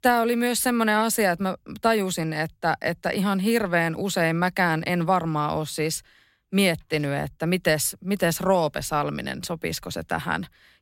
tämä oli myös semmoinen asia, että mä tajusin, että, että ihan hirveän usein mäkään en varmaan ole siis miettinyt, että mites, mites Roope Salminen, sopisiko se tähän.